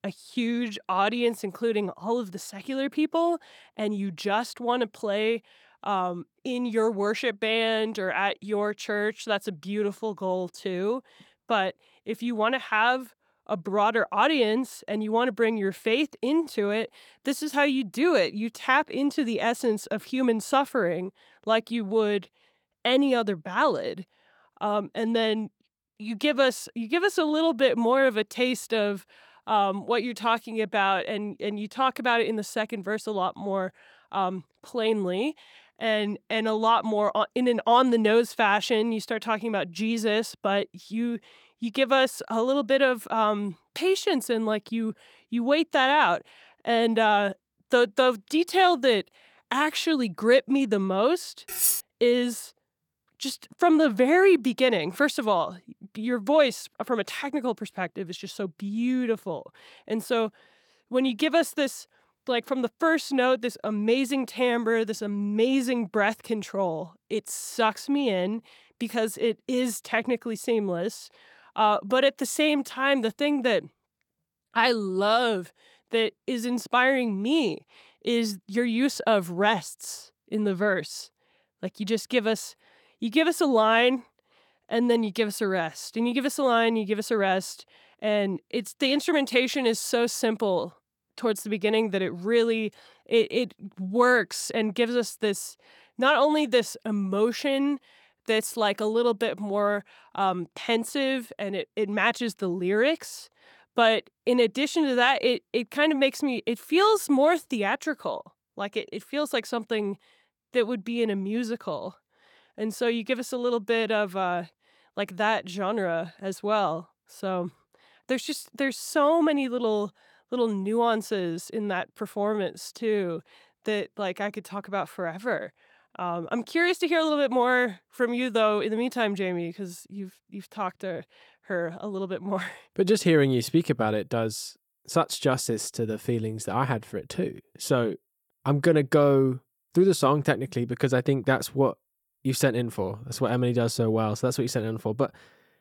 a huge audience including all of the secular people and you just want to play um, in your worship band or at your church that's a beautiful goal too but if you want to have a broader audience and you want to bring your faith into it this is how you do it you tap into the essence of human suffering like you would any other ballad um, and then you give us you give us a little bit more of a taste of um, what you're talking about and and you talk about it in the second verse a lot more um, plainly and and a lot more in an on the nose fashion you start talking about jesus but you you give us a little bit of um, patience and like you you wait that out and uh the, the detail that actually gripped me the most is just from the very beginning first of all your voice from a technical perspective is just so beautiful and so when you give us this like from the first note this amazing timbre this amazing breath control it sucks me in because it is technically seamless uh, but at the same time the thing that i love that is inspiring me is your use of rests in the verse like you just give us you give us a line and then you give us a rest and you give us a line you give us a rest and it's the instrumentation is so simple towards the beginning that it really it, it works and gives us this not only this emotion that's like a little bit more um pensive and it it matches the lyrics but in addition to that it it kind of makes me it feels more theatrical like it, it feels like something that would be in a musical and so you give us a little bit of uh like that genre as well so there's just there's so many little little nuances in that performance too that like I could talk about forever. Um, I'm curious to hear a little bit more from you though in the meantime Jamie cuz you've you've talked to her a little bit more. But just hearing you speak about it does such justice to the feelings that I had for it too. So I'm going to go through the song technically because I think that's what you sent in for. That's what Emily does so well. So that's what you sent in for, but